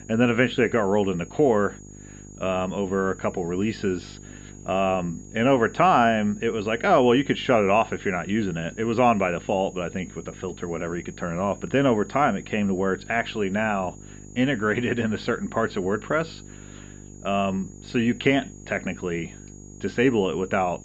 And then eventually, it got rolled into core um, over a couple releases. Um, and over time, it was like, oh, well, you could shut it off if you're not using it. It was on by default, but I think with a filter, whatever, you could turn it off. But then over time, it came to where it's actually now integrated into certain parts of WordPress. Um, so you can't technically disable it without